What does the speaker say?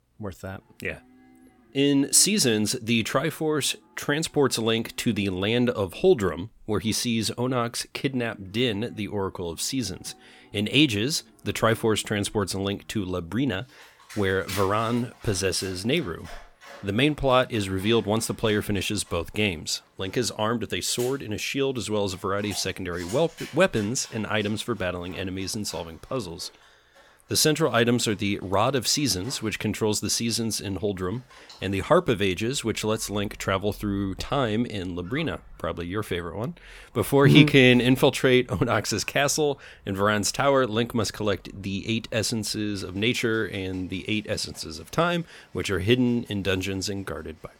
worth that. Yeah. In Seasons, the Triforce transports Link to the Land of Holdrum, where he sees Onox kidnap Din, the Oracle of Seasons. In Ages, the Triforce transports Link to Labrina, where Varan possesses Nehru. The main plot is revealed once the player finishes both games. Link is armed with a sword and a shield, as well as a variety of secondary we- weapons and items for battling enemies and solving puzzles. The central items are the Rod of Seasons, which controls the seasons in Holdrum, and the Harp of Ages, which lets Link travel through time in Labrina. Probably your favorite one. Before he can infiltrate Onox's castle and Varan's tower, Link must collect the eight essences of nature and the eight essences of time, which are hidden in dungeons and guarded by